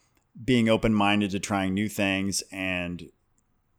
being open minded to trying new things and